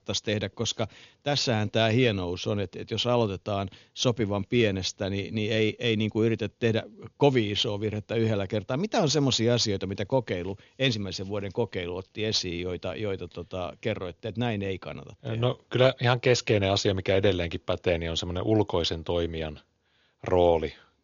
tehdä, koska tässähän tämä hienous on, että, että jos aloitetaan sopivan pienestä, niin, niin ei, ei niin yritä tehdä kovin isoa virhettä yhdellä kertaa. Mitä on semmoisia asioita, mitä kokeilu ensimmäisen vuoden kokeilu otti esiin, joita, joita tota, kerroitte, että näin ei kannata tehdä? No kyllä ihan keskeinen asia, mikä edelleenkin pätee, niin on semmoinen ulkoisen toimija rooli